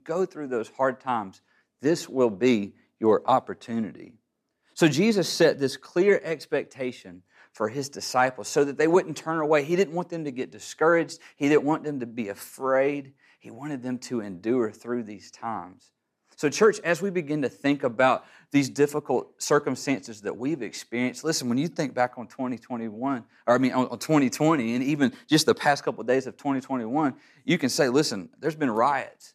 go through those hard times, this will be your opportunity. So Jesus set this clear expectation for his disciples so that they wouldn't turn away. He didn't want them to get discouraged, he didn't want them to be afraid. He wanted them to endure through these times so church as we begin to think about these difficult circumstances that we've experienced listen when you think back on 2021 or i mean on 2020 and even just the past couple of days of 2021 you can say listen there's been riots